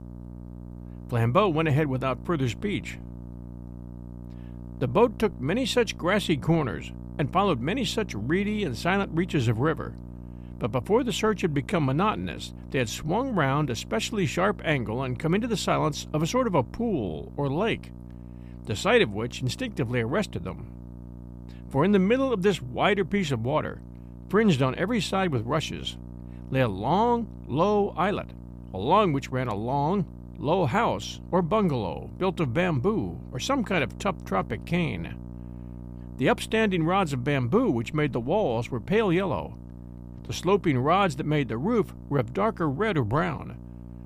Flambeau went ahead without further speech. The boat took many such grassy corners and followed many such reedy and silent reaches of river. But before the search had become monotonous, they had swung round a specially sharp angle and come into the silence of a sort of a pool or lake, the sight of which instinctively arrested them. For in the middle of this wider piece of water, fringed on every side with rushes, lay a long, low islet, along which ran a long, low house or bungalow built of bamboo or some kind of tough tropic cane. The upstanding rods of bamboo which made the walls were pale yellow. The sloping rods that made the roof were of darker red or brown